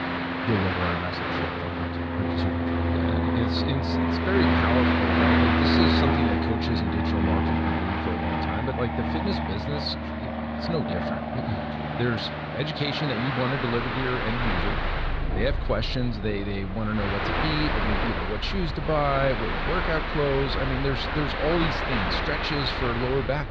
Deliver our message to our clients, our consumers. Yeah, and it's it's it's very powerful, right? Like this is something that coaches and digital marketers have been doing for a long time. But like the fitness business, it's no different. Mm-mm. There's education that you want to deliver to your end user. They have questions. They they want to know what to eat, what new, you know, what shoes to buy, what workout clothes. I mean, there's there's all these things. Stretches for lower